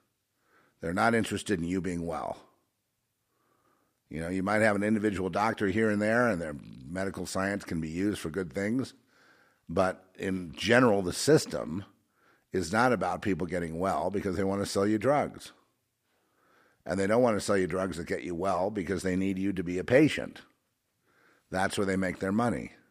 they're not interested in you being well you know, you might have an individual doctor here and there, and their medical science can be used for good things. but in general, the system is not about people getting well because they want to sell you drugs. and they don't want to sell you drugs that get you well because they need you to be a patient. that's where they make their money.